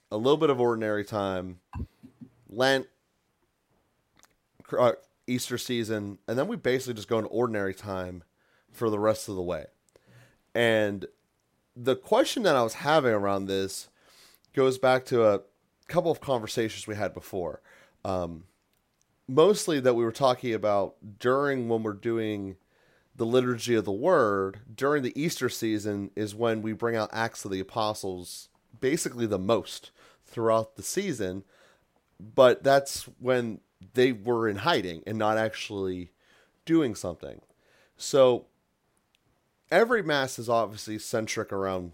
a little bit of ordinary time, Lent. Easter season, and then we basically just go into ordinary time for the rest of the way. And the question that I was having around this goes back to a couple of conversations we had before. Um, mostly that we were talking about during when we're doing the liturgy of the word, during the Easter season is when we bring out Acts of the Apostles basically the most throughout the season, but that's when. They were in hiding and not actually doing something. so every mass is obviously centric around